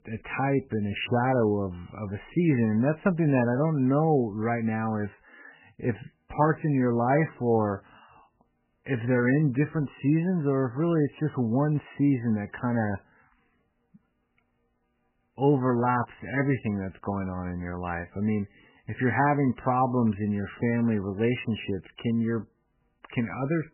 a type and a shadow of, of a season. And that's something that I don't know right now if if parts in your life or, if they're in different seasons, or if really it's just one season that kind of overlaps everything that's going on in your life. I mean, if you're having problems in your family relationship, can your can other